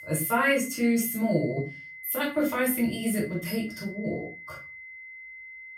a size too small, sacrificing ease it would take to walk.